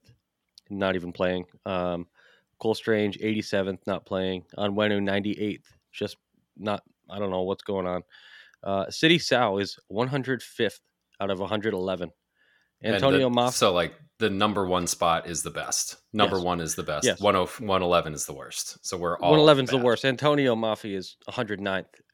not even playing. Um Cole Strange 87th, not playing. On Wenu, 98th, just not I don't know what's going on. Uh City Sal is 105th out of 111. Antonio the, Moff, So, like the number 1 spot is the best. Number yes. 1 is the best. Yes. One of, 111 is the worst. So we're all 111 on the is bad. the worst. Antonio Mafia is 109th.